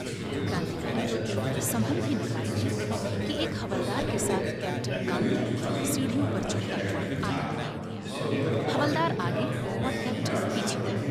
क्रांतिकारी लोग संभल भी न पाए थे कि एक हवलदार के साथ कैप्टन कामरू सीढ़ियों पर चढ़ता हुआ आता दिखाई दिया हवलदार आगे और कैप्टन पीछे था